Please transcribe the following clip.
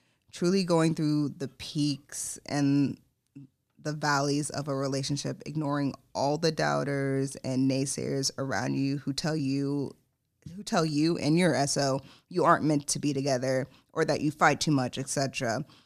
truly going through the peaks and the valleys of a relationship, ignoring all the doubters and naysayers around you who tell you who tell you and your SO you aren't meant to be together or that you fight too much, etc.